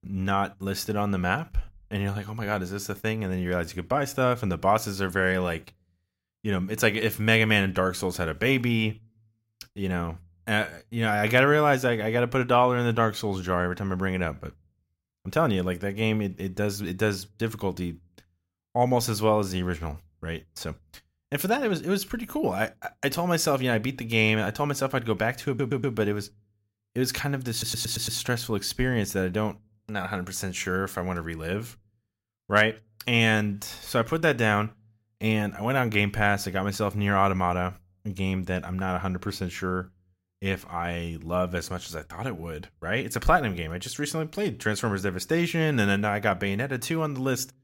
not listed on the map and you're like, oh my God, is this a thing? And then you realize you could buy stuff and the bosses are very like, you know it's like if mega man and dark souls had a baby you know uh, you know, i, I gotta realize I, I gotta put a dollar in the dark souls jar every time i bring it up but i'm telling you like that game it, it does it does difficulty almost as well as the original right so and for that it was it was pretty cool I, I i told myself you know i beat the game i told myself i'd go back to it but it was it was kind of this stressful experience that i don't not 100% sure if i want to relive right and so i put that down and i went on game pass i got myself near automata a game that i'm not 100% sure if i love as much as i thought it would right it's a platinum game i just recently played transformers devastation and then i got bayonetta 2 on the list